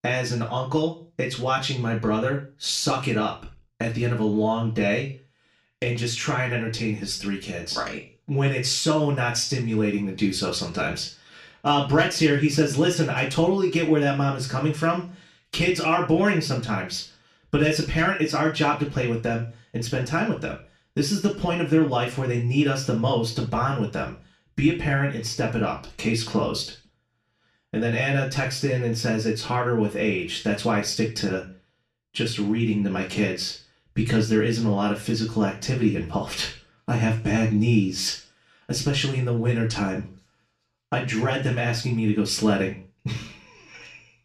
as an uncle, it's watching my brother suck it up at the end of a long day and just try and entertain his three kids. Right. When it's so not stimulating to do so sometimes. Uh, Brett's here. He says, Listen, I totally get where that mom is coming from. Kids are boring sometimes. But as a parent, it's our job to play with them and spend time with them. This is the point of their life where they need us the most to bond with them. Be a parent and step it up. Case closed. And then Anna texts in and says, It's harder with age. That's why I stick to just reading to my kids because there isn't a lot of physical activity involved. I have bad knees, especially in the wintertime. I dread them asking me to go sledding.